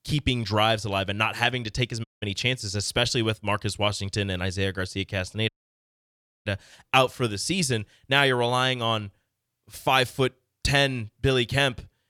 Keeping drives alive and not having to take as many chances, especially with Marcus Washington and Isaiah Garcia Castaneda out for the season. Now you're relying on five foot 10 Billy Kemp